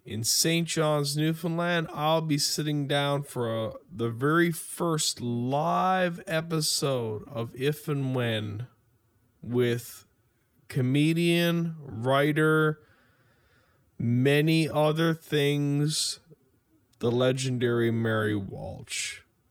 in St. John's, Newfoundland, I'll be sitting down for a, the very first live episode of If and When with comedian, writer, many other things, the legendary Mary Walsh